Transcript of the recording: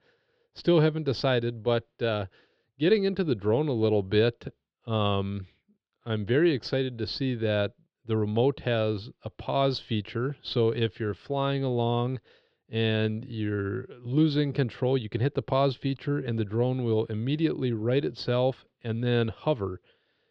uh, still haven't decided. But uh, getting into the drone a little bit. Um, I'm very excited to see that the remote has a pause feature. So, if you're flying along and you're losing control, you can hit the pause feature and the drone will immediately right itself and then hover. Uh,